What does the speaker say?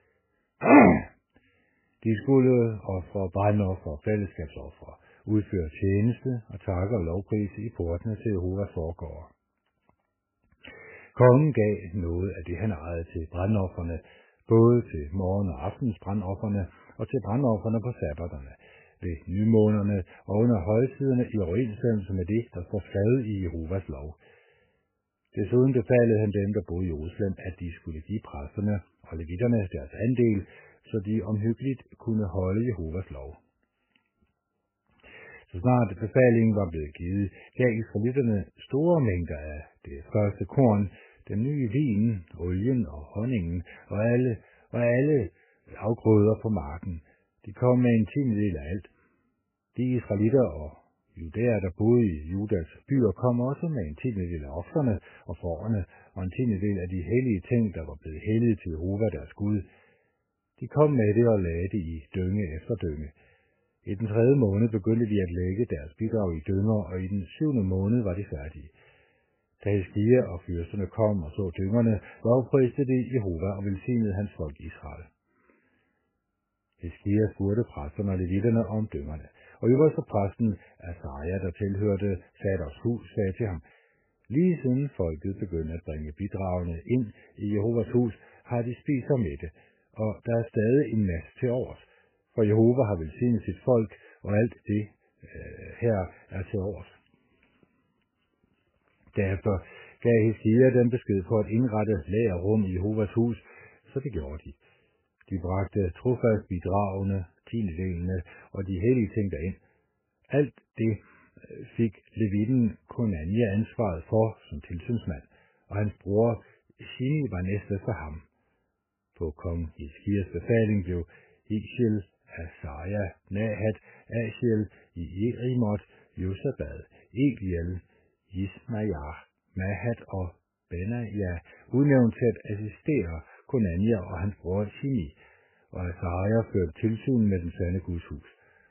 De skulle ofre brandoffer, fællesskabsoffre, udføre tjeneste og takke og lovprise i portene til Jehovas foregård. Kongen gav noget af det, han ejede til brandofferne, både til morgen- og aftens brandofferne og til brandofferne på sabbaterne, ved nymånerne og under højtiderne i som med det, der står skrevet i Jehovas lov. Desuden befalede han dem, der boede i Jerusalem, at de skulle give præsterne og levitterne deres andel, så de omhyggeligt kunne holde Jehovas lov. Så snart befalingen var blevet givet, gav israelitterne store mængder af det første korn, den nye vin, olien og honningen og alle, og alle afgrøder på marken. De kom med en del af alt. De israelitter og Judæer, der boede i Judas byer, kom også med en tiende del af okserne og forerne og en tiende del af de hellige ting, der var blevet hellige til Jehova, deres Gud. De kom med det og lagde det i dønge efter dønge. I den tredje måned begyndte de at lægge deres bidrag i dønger, og i den syvende måned var de færdige. Da Heskia og fyrsterne kom og så døngerne, lovpriste de Jehova og velsignede hans folk Israel. Heskia spurgte præsterne og levitterne om dyngerne. Og øverste præsten Asaya, der tilhørte Sadoks hus, sagde til ham: "Lige siden folket begyndte at bringe bidragene ind i Jehovas hus, har de spist med det, og der er stadig en masse til overs, for Jehova har velsignet sit folk, og alt det øh, her er til overs." Derefter gav Heskia dem besked på at indrette lagerrum i Jehovas hus, så det gjorde de. De bragte trofast bidragende, tiendedelene og de hellige ting derind. Alt det fik Levitten Konanje ansvaret for som tilsynsmand, og hans bror Shimi var næste efter ham. På kong Hiskias befaling blev af Asaria, Nahat, Asiel, Jerimot, Josabad, Eliel, Jismajar, Mahat og Benna, ja, udnævnt til at assistere Konania og hans bror Shimi, og Azaria førte tilsyn med den sande gudshus.